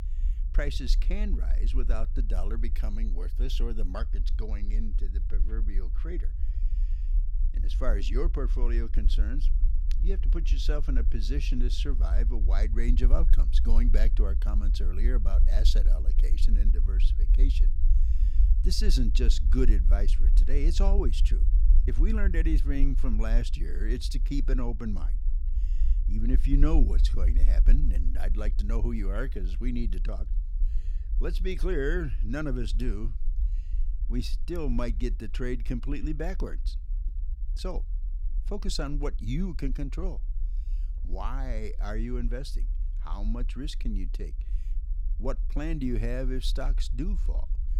Prices can rise without the dollar becoming worthless or the market's going into the proverbial crater. And as far as your portfolio concerns, you have to put yourself in a position to survive a wide range of outcomes. Going back to our comments earlier about asset allocation and diversification, this isn't just good advice for today, it's always true. If we learned anything from last year, it's to keep an open mind even if you know what's going to happen and I'd like to know who you are cuz we need to talk let's be clear none of us do we still might get the trade completely backwards so focus on what you can control why are you investing how much risk can you take what plan do you have if stocks do fall